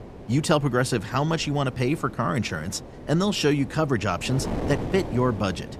You tell Progressive how much you want to pay for car insurance, and they'll show you coverage options that fit your budget.